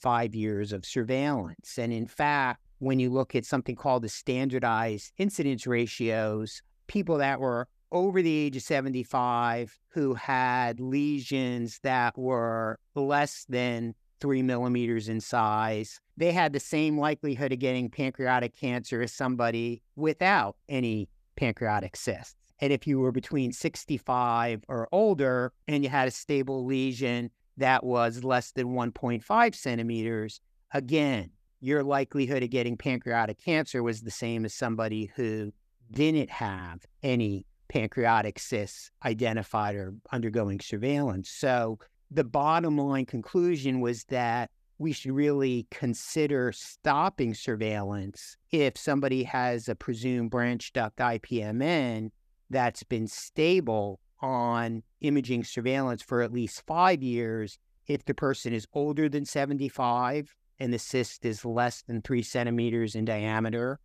years of surveillance and in fact when you look at something called the standardized incidence ratios people that were over the age of 75 who had lesions that were less than three millimeters in size they had the same likelihood of getting pancreatic cancer as somebody without any pancreatic cysts and if you were between 65 or older and you had a stable lesion that was less than 1.5 centimeters. Again, your likelihood of getting pancreatic cancer was the same as somebody who didn't have any pancreatic cysts identified or undergoing surveillance. So the bottom line conclusion was that we should really consider stopping surveillance if somebody has a presumed branch duct IPMN that's been stable. On imaging surveillance for at least five years if the person is older than 75 and the cyst is less than three centimeters in diameter,